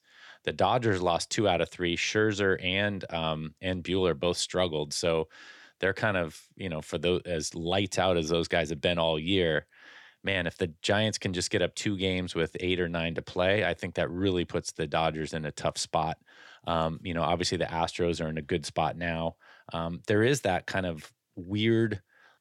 The Dodgers lost two out of three. Scherzer and, um, and Bueller both struggled. So they're kind of, you know, for those as lights out as those guys have been all year. Man, if the Giants can just get up two games with eight or nine to play, I think that really puts the Dodgers in a tough spot. Um, you know, obviously the Astros are in a good spot now. Um, there is that kind of weird,